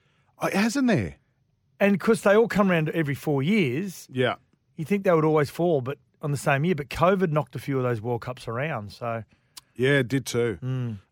oh, hasn't there? And because they all come around every four years, yeah. You think they would always fall, but on the same year. But COVID knocked a few of those World Cups around, so. Yeah, it did